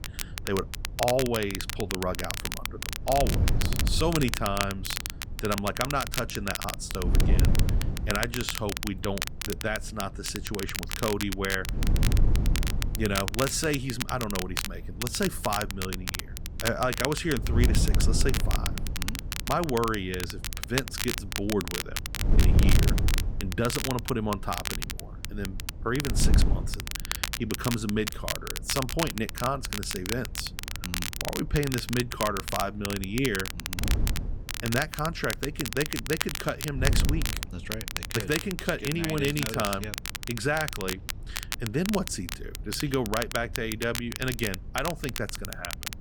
they would always pull the rug out from under them always so many times that i'm like i'm not touching that hot stove again and i just hope we don't that that's not the situation with cody where you know let's say he's i don't know what he's making let's say five million a year I, like i was hearing three to six let's say five mm-hmm. my worry is if vince gets bored with him in a year and doesn't want to put him on top anymore and then or even six months and he becomes a mid carter. At some point, Nick Kahn's gonna say Vince. Mm-hmm. Why are we paying this mid carter five million a year? Mm-hmm. And that contract, they can they could they could cut him next week. That's right. They could If like they can Just cut anyone anytime, yep. exactly. And then what's he do? Does he go right back to AEW? And again, I don't think that's gonna happen.